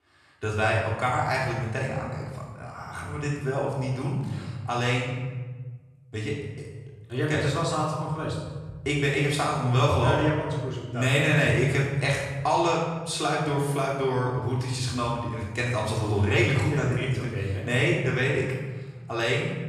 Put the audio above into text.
Dat wij elkaar eigenlijk meteen aankijken van, nou, gaan we dit wel of niet doen? Ja. Alleen, weet je... En jij bent kijk, dus wel zaterdag nog geweest? Ik, ben, ik heb zaterdag nog wel oh, gelopen. naar ja, de Japanse bloesembetaling? Nee, nee, nee. Ik heb echt alle... Sluip door, fluip door routes genomen. Ik ken het Amsterdam bedoel, redelijk ja, goed. Naar okay, nee, dat weet ik. Alleen,